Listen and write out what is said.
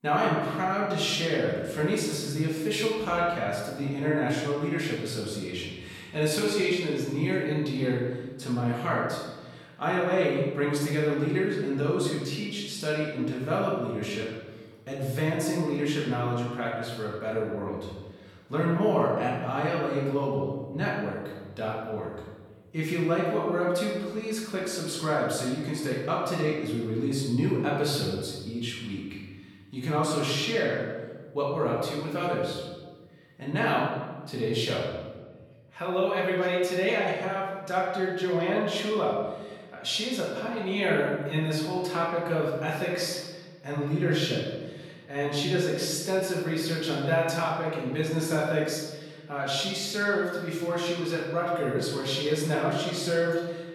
now i am proud to share that phronesis is the official podcast of the international leadership association an association that is near and dear to my heart ila brings together leaders and those who teach study and develop leadership advancing leadership knowledge and practice for a better world learn more at ILA ilaglobalnetwork.org if you like what we're up to, please click subscribe so you can stay up to date as we release new episodes each week. You can also share what we're up to with others. And now, today's show. Hello, everybody. Today I have Dr. Joanne Chula. Uh, she is a pioneer in this whole topic of ethics and leadership. And she does extensive research on that topic in business ethics. Uh, she served before she was at Rutgers, where she is now. She served